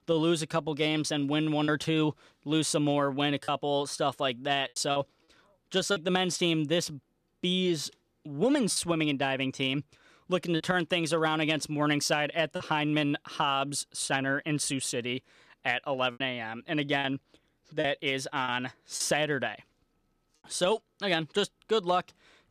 they'll lose a couple games and win one or two lose some more win a couple stuff like that so just like the men's team this bees women's swimming and diving team Looking to turn things around against Morningside at the Heinemann Hobbs Center in Sioux City at 11 a.m. And again, that is on Saturday. So, again, just good luck